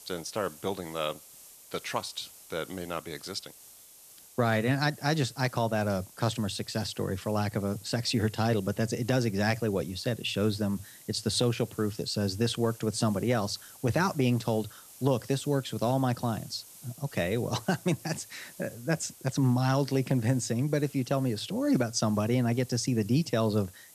and start building the, the trust that may not be existing Right. And I, I just, I call that a customer success story for lack of a sexier title, but that's, it does exactly what you said. It shows them, it's the social proof that says this worked with somebody else without being told, look, this works with all my clients. Okay. Well, I mean, that's, that's, that's mildly convincing. But if you tell me a story about somebody and I get to see the details of